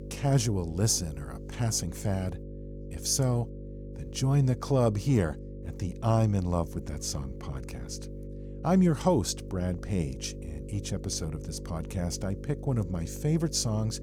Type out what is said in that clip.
casual listen or a passing fad? If so, then join the club here at the I'm in love with that song podcast. I'm your host, Brad Page, and each episode of this podcast I pick one of my favorite songs